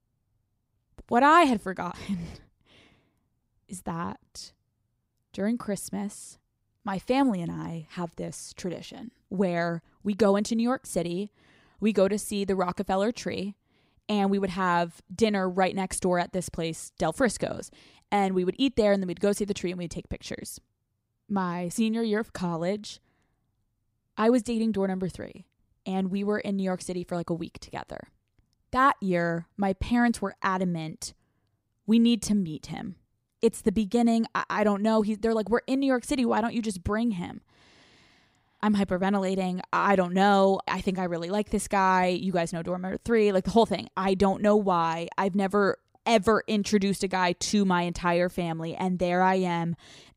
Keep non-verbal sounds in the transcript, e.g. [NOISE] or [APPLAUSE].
but what i had forgotten [LAUGHS] is that during christmas my family and i have this tradition where we go into New York City, we go to see the Rockefeller tree, and we would have dinner right next door at this place, Del Frisco's, and we would eat there and then we'd go see the tree and we'd take pictures. My senior year of college, I was dating door number three and we were in New York City for like a week together. That year, my parents were adamant we need to meet him. It's the beginning. I, I don't know. He, they're like, we're in New York City. Why don't you just bring him? I'm hyperventilating. I don't know. I think I really like this guy. You guys know door number three, like the whole thing. I don't know why. I've never, ever introduced a guy to my entire family. And there I am